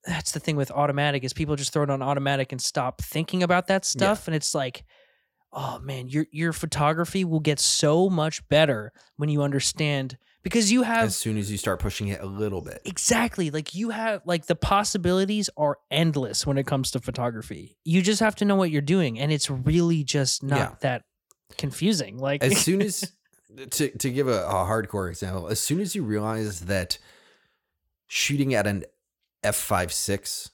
that's the thing with automatic is people just throw it on automatic and stop thinking about that stuff yeah. and it's like, oh man, your your photography will get so much better when you understand because you have as soon as you start pushing it a little bit. Exactly. Like you have like the possibilities are endless when it comes to photography. You just have to know what you're doing and it's really just not yeah. that confusing. Like as soon as To to give a, a hardcore example, as soon as you realize that shooting at an F five six